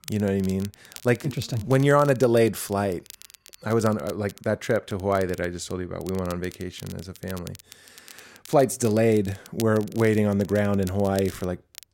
you know what i mean like interesting when you're on a delayed flight i was on like that trip to hawaii that i just told you about we went on vacation as a family flights delayed we're waiting on the ground in hawaii for like